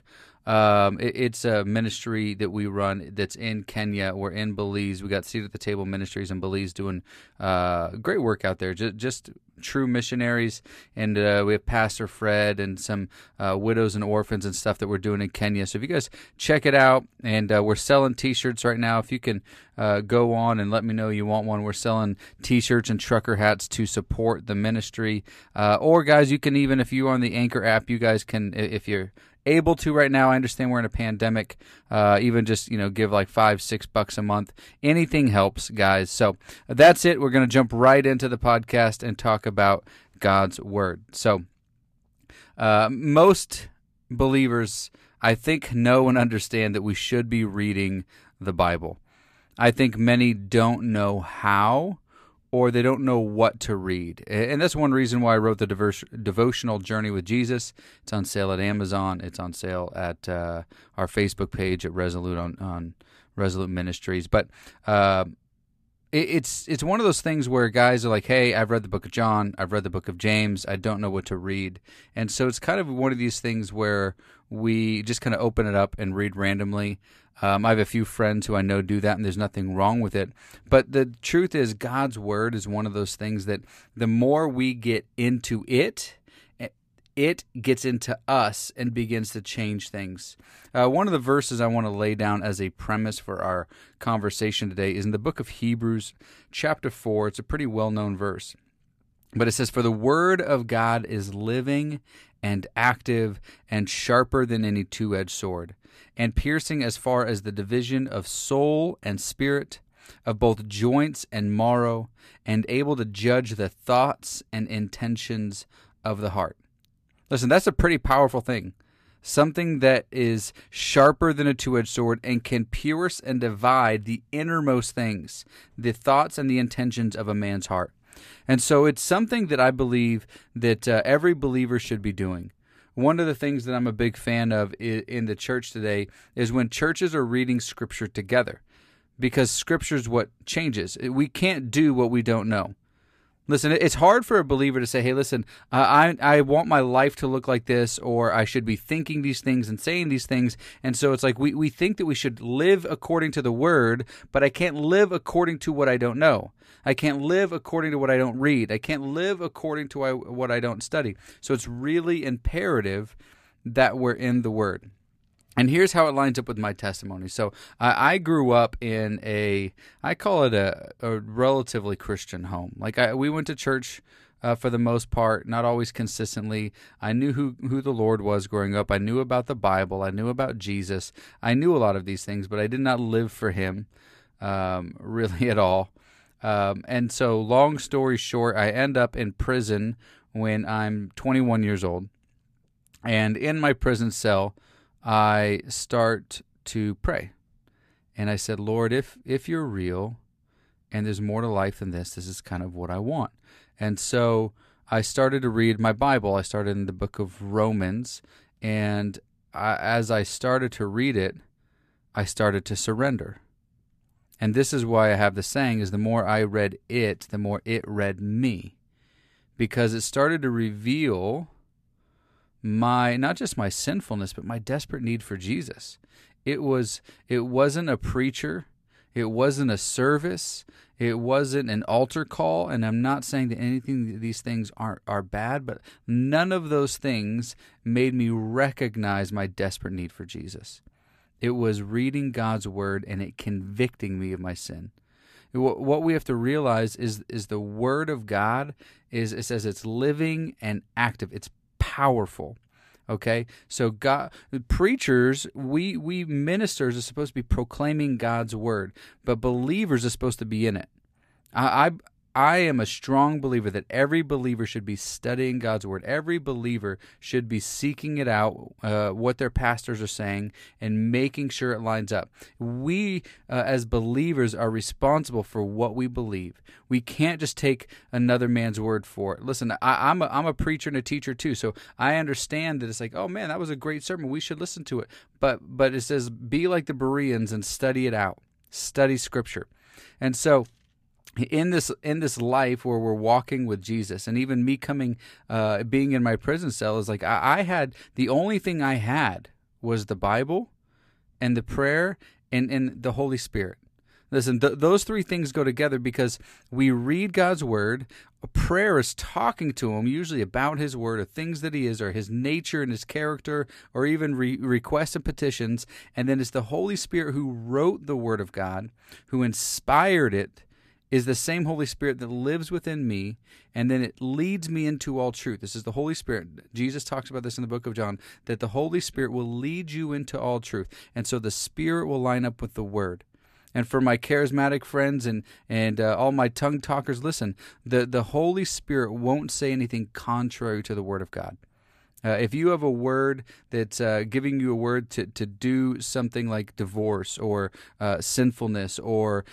it, it's a ministry that we run that's in kenya we're in belize we got seat at the table ministries in belize doing uh, great work out there just, just True missionaries, and uh, we have Pastor Fred and some uh, widows and orphans and stuff that we're doing in Kenya. So if you guys check it out, and uh, we're selling t shirts right now, if you can uh, go on and let me know you want one, we're selling t shirts and trucker hats to support the ministry. Uh, or, guys, you can even, if you are on the anchor app, you guys can, if you're Able to right now. I understand we're in a pandemic. Uh, even just, you know, give like five, six bucks a month. Anything helps, guys. So that's it. We're going to jump right into the podcast and talk about God's Word. So uh, most believers, I think, know and understand that we should be reading the Bible. I think many don't know how. Or they don't know what to read, and that's one reason why I wrote the diverse, devotional journey with Jesus. It's on sale at Amazon. It's on sale at uh, our Facebook page at Resolute on, on Resolute Ministries. But. Uh, it's it's one of those things where guys are like hey i've read the book of john i've read the book of james i don't know what to read and so it's kind of one of these things where we just kind of open it up and read randomly um, i have a few friends who i know do that and there's nothing wrong with it but the truth is god's word is one of those things that the more we get into it it gets into us and begins to change things. Uh, one of the verses I want to lay down as a premise for our conversation today is in the book of Hebrews, chapter 4. It's a pretty well known verse. But it says For the word of God is living and active and sharper than any two edged sword, and piercing as far as the division of soul and spirit, of both joints and marrow, and able to judge the thoughts and intentions of the heart listen that's a pretty powerful thing something that is sharper than a two-edged sword and can pierce and divide the innermost things the thoughts and the intentions of a man's heart and so it's something that i believe that uh, every believer should be doing one of the things that i'm a big fan of I- in the church today is when churches are reading scripture together because scripture is what changes we can't do what we don't know Listen, it's hard for a believer to say, hey, listen, I, I want my life to look like this, or I should be thinking these things and saying these things. And so it's like we, we think that we should live according to the word, but I can't live according to what I don't know. I can't live according to what I don't read. I can't live according to what I don't study. So it's really imperative that we're in the word. And here's how it lines up with my testimony. So I, I grew up in a, I call it a, a relatively Christian home. Like I, we went to church uh, for the most part, not always consistently. I knew who, who the Lord was growing up. I knew about the Bible. I knew about Jesus. I knew a lot of these things, but I did not live for him um, really at all. Um, and so, long story short, I end up in prison when I'm 21 years old. And in my prison cell, i start to pray and i said lord if if you're real and there's more to life than this this is kind of what i want and so i started to read my bible i started in the book of romans and I, as i started to read it i started to surrender and this is why i have the saying is the more i read it the more it read me because it started to reveal my not just my sinfulness but my desperate need for Jesus it was it wasn't a preacher it wasn't a service it wasn't an altar call and i'm not saying to anything that anything these things aren't are bad but none of those things made me recognize my desperate need for Jesus it was reading god's word and it convicting me of my sin what we have to realize is is the word of god is it says it's living and active it's powerful okay so God preachers we we ministers are supposed to be proclaiming God's word but believers are supposed to be in it I, I I am a strong believer that every believer should be studying God's word. Every believer should be seeking it out, uh, what their pastors are saying, and making sure it lines up. We, uh, as believers, are responsible for what we believe. We can't just take another man's word for it. Listen, I, I'm, a, I'm a preacher and a teacher too, so I understand that it's like, oh man, that was a great sermon. We should listen to it. But, but it says, be like the Bereans and study it out, study scripture. And so. In this in this life where we're walking with Jesus, and even me coming, uh, being in my prison cell is like, I, I had the only thing I had was the Bible and the prayer and, and the Holy Spirit. Listen, th- those three things go together because we read God's Word. A prayer is talking to Him, usually about His Word or things that He is or His nature and His character or even re- requests and petitions. And then it's the Holy Spirit who wrote the Word of God, who inspired it is the same holy spirit that lives within me and then it leads me into all truth this is the holy spirit jesus talks about this in the book of john that the holy spirit will lead you into all truth and so the spirit will line up with the word and for my charismatic friends and and uh, all my tongue talkers listen the the holy spirit won't say anything contrary to the word of god uh, if you have a word that's uh, giving you a word to to do something like divorce or uh, sinfulness or